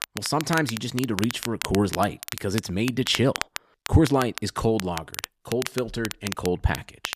Well, sometimes you just need to reach for a Coors Light because it's made to chill. Coors Light is cold lagered, cold filtered, and cold